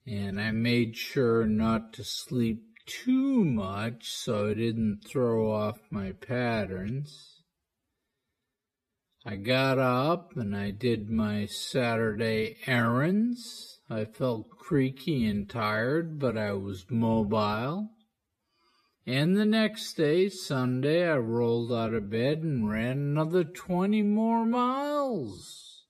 And I made sure not to sleep too much so I didn't throw off my patterns. I got up and I did my Saturday errands. I felt creaky and tired, but I was mobile. And the next day, Sunday, I rolled out of bed and ran another 20 more miles